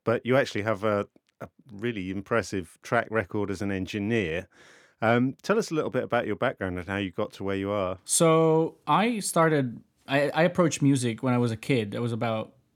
but you actually have a, a really impressive track record as an engineer um, tell us a little bit about your background and how you got to where you are so i started i, I approached music when i was a kid i was about